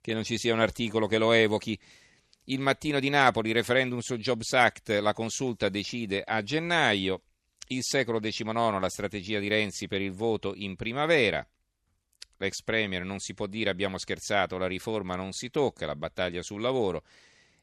che non ci sia un articolo che lo evochi. Il mattino di Napoli, referendum sul Jobs Act, la consulta decide a gennaio. Il secolo XIX, la strategia di Renzi per il voto in primavera. L'ex premier, non si può dire, abbiamo scherzato, la riforma non si tocca, la battaglia sul lavoro...